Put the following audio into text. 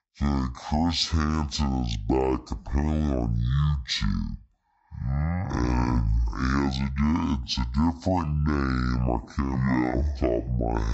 So Chris Hansen is back apparently on YouTube. Mm. And he has a it's a different name. I can't yeah. remember off the top of my